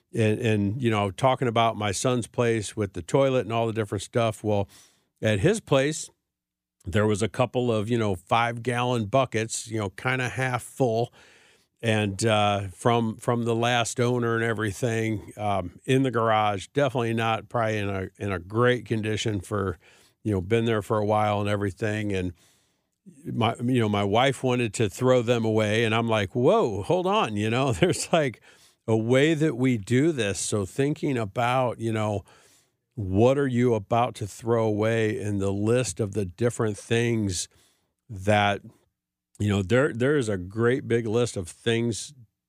and and you know talking about my son's place with the toilet and all the different stuff well at his place there was a couple of you know five gallon buckets you know kind of half full and uh from from the last owner and everything um, in the garage definitely not probably in a in a great condition for you know been there for a while and everything and my you know my wife wanted to throw them away and i'm like whoa hold on you know there's like a way that we do this so thinking about you know what are you about to throw away in the list of the different things that you know there there's a great big list of things